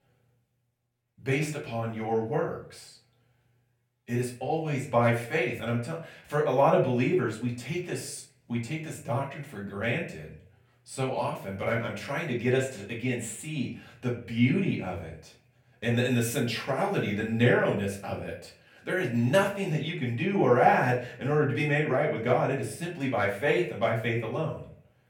based upon your works. It is always by faith, and I'm telling for a lot of believers, we take this we take this doctrine for granted. So often, but I'm, I'm trying to get us to again see the beauty of it and the, and the centrality, the narrowness of it. There is nothing that you can do or add in order to be made right with God, it is simply by faith and by faith alone.